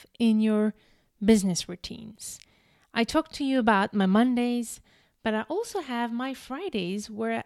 in your business routines i talk to you about my mondays but i also have my fridays where i